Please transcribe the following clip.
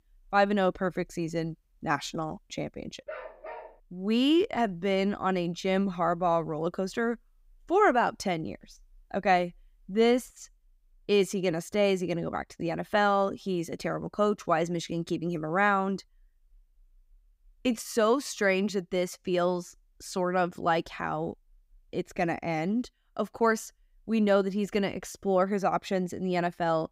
five zero perfect season, national championship. We have been on a Jim Harbaugh roller coaster for about ten years. Okay, this. Is he going to stay? Is he going to go back to the NFL? He's a terrible coach. Why is Michigan keeping him around? It's so strange that this feels sort of like how it's going to end. Of course, we know that he's going to explore his options in the NFL.